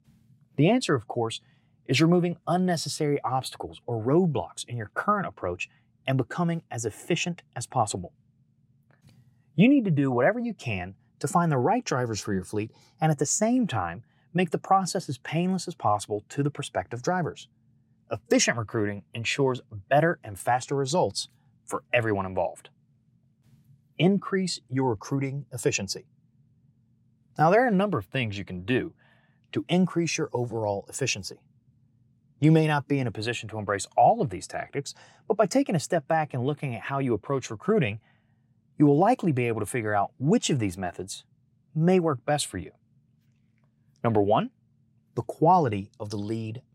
The answer, of course, is removing unnecessary obstacles or roadblocks in your current approach and becoming as efficient as possible. You need to do whatever you can. To find the right drivers for your fleet and at the same time make the process as painless as possible to the prospective drivers. Efficient recruiting ensures better and faster results for everyone involved. Increase your recruiting efficiency. Now, there are a number of things you can do to increase your overall efficiency. You may not be in a position to embrace all of these tactics, but by taking a step back and looking at how you approach recruiting, you will likely be able to figure out which of these methods may work best for you. Number one, the quality of the lead